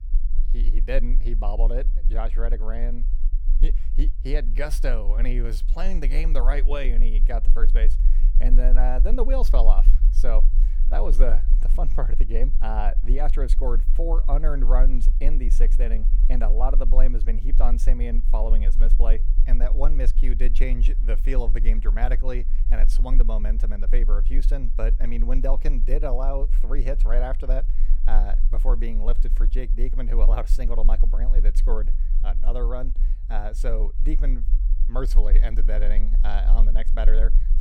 he, he didn't. He bobbled it. Josh Reddick ran. He, he he had gusto, and he was playing the game the right way, and he got the first base. And then, uh, then the wheels fell off. So. That was the, the fun part of the game. Uh, the Astros scored four unearned runs in the sixth inning, and a lot of the blame has been heaped on Simeon following his misplay. And that one miscue did change the feel of the game dramatically, and it swung the momentum in the favor of Houston. But I mean, Wendelkin did allow three hits right after that uh, before being lifted for Jake Diekman, who allowed a single to Michael Brantley that scored another run. Uh, so, Diekman. Mercifully ended that inning uh, on the next batter there.